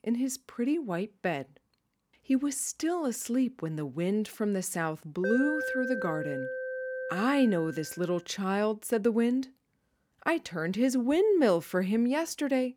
in his pretty white bed he was still asleep when the wind from the south blew through the garden. "I know this little child," said the wind. "I turned his windmill for him yesterday,